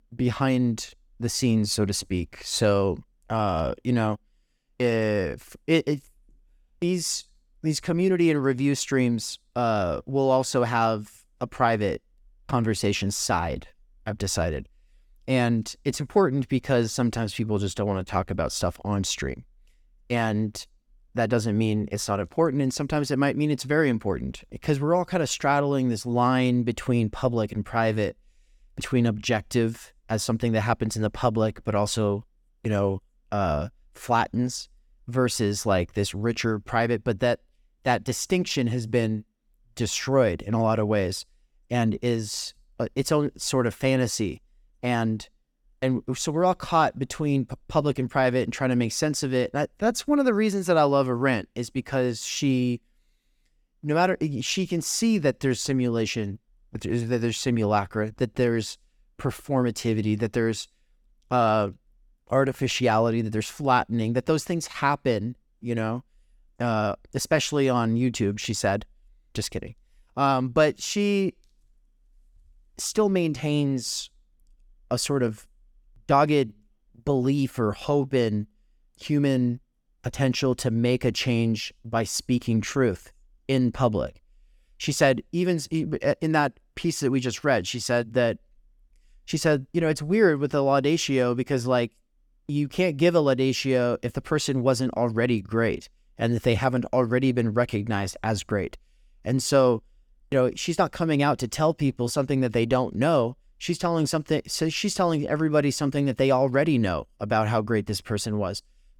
behind the scenes, so to speak. So, uh, you know, if it these these community and review streams uh, will also have a private conversation side, I've decided, and it's important because sometimes people just don't want to talk about stuff on stream, and that doesn't mean it's not important and sometimes it might mean it's very important because we're all kind of straddling this line between public and private between objective as something that happens in the public but also you know uh, flattens versus like this richer private but that that distinction has been destroyed in a lot of ways and is a, its own sort of fantasy and and so we're all caught between public and private and trying to make sense of it. That, that's one of the reasons that i love a is because she, no matter, she can see that there's simulation, that there's simulacra, that there's performativity, that there's uh, artificiality, that there's flattening, that those things happen, you know, uh, especially on youtube, she said, just kidding. Um, but she still maintains a sort of, Dogged belief or hope in human potential to make a change by speaking truth in public. She said, even in that piece that we just read, she said that she said, you know, it's weird with the Laudatio because like you can't give a Laudatio if the person wasn't already great and that they haven't already been recognized as great. And so, you know, she's not coming out to tell people something that they don't know. She's telling something so she's telling everybody something that they already know about how great this person was.